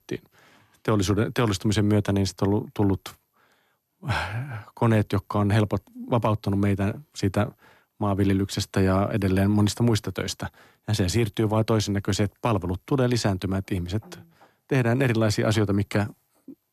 Teollistumisen myötä niin on tullut koneet, jotka on helpot vapauttanut meitä siitä maanviljelyksestä ja edelleen monista muista töistä. Ja se siirtyy vain toisen näköiset palvelut, tulee lisääntymät ihmiset... Tehdään erilaisia asioita,